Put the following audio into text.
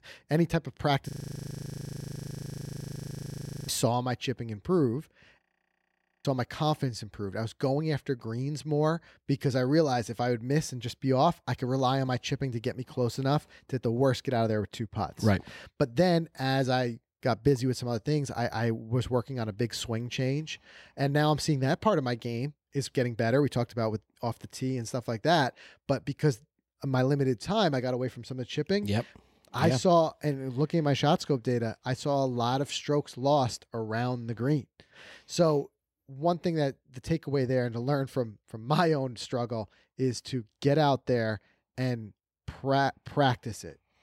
any type of practice saw my chipping improve saw my confidence improve. I was going after greens more because I realized if I would miss and just be off, I could rely on my chipping to get me close enough to at the worst, get out of there with two putts. Right. But then as I got busy with some other things, I, I was working on a big swing change. And now I'm seeing that part of my game is getting better we talked about with off the tee and stuff like that but because of my limited time i got away from some of the chipping yep, yep. i saw and looking at my shot scope data i saw a lot of strokes lost around the green so one thing that the takeaway there and to learn from from my own struggle is to get out there and pra- practice it